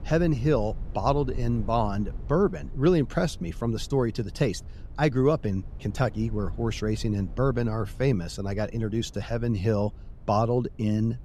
Heaven Hill Bottled in Bond bourbon it really impressed me from the story to the taste. I grew up in Kentucky where horse racing and bourbon are famous and I got introduced to Heaven Hill Bottled in